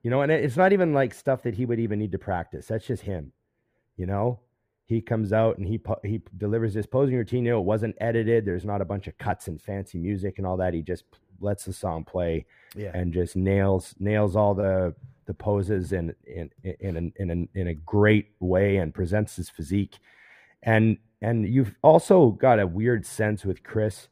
you know. And it's not even like stuff that he would even need to practice. That's just him, you know. He comes out and he he delivers this posing routine. You know, it wasn't edited. There's not a bunch of cuts and fancy music and all that. He just lets the song play yeah. and just nails nails all the, the poses in in in, in, an, in, an, in a great way and presents his physique. And and you've also got a weird sense with Chris,